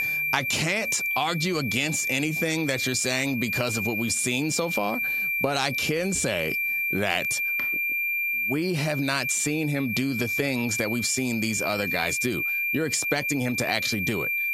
I can't argue against anything that you're saying because of what we've seen so far, but I can say that we have not seen him do the things that we've seen these other guys do. You're expecting him to actually do it.